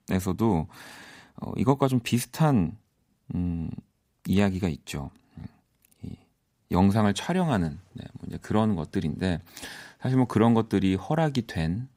이것과 좀 비슷한, 음, 이야기가 있죠. 이 영상을 촬영하는 네뭐 이제 그런 것들인데, 사실 뭐 그런 것들이 허락이